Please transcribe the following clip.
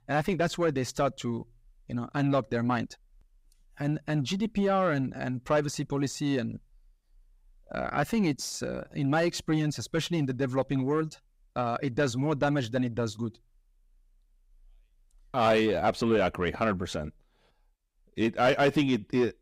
and I think that's where they start to, you know, unlock their mind. And and GDPR and, and privacy policy and uh, I think it's uh, in my experience, especially in the developing world, uh, it does more damage than it does good. I absolutely agree, hundred percent. I I think it, it